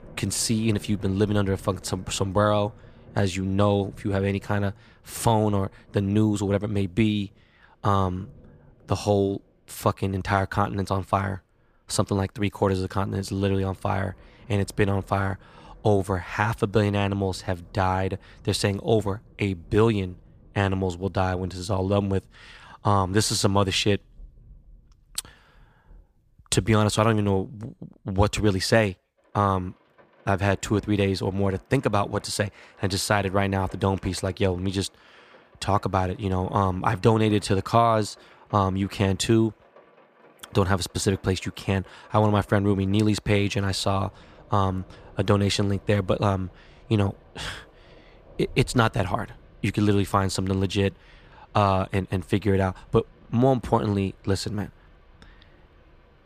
can see, and if you've been living under a fucking som- sombrero, as you know, if you have any kind of phone or the news or whatever it may be, um, the whole. Fucking entire continents on fire, something like three quarters of the continent is literally on fire, and it's been on fire. Over half a billion animals have died. They're saying over a billion animals will die when this is all done. With um, this is some other shit. To be honest, I don't even know w- what to really say. Um, I've had two or three days or more to think about what to say, and decided right now at the dome piece. Like, yo, let me just talk about it. You know, um, I've donated to the cause. Um, you can too don't have a specific place you can, I went to my friend Rumi Neely's page, and I saw, um, a donation link there, but, um, you know, it, it's not that hard, you can literally find something legit, uh, and, and figure it out, but more importantly, listen, man,